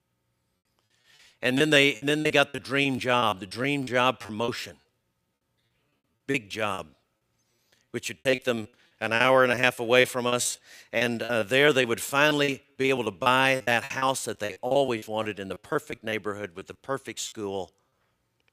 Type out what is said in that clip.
and then, they, and then they got the dream job, the dream job promotion. Big job, which would take them an hour and a half away from us. And uh, there they would finally be able to buy that house that they always wanted in the perfect neighborhood with the perfect school.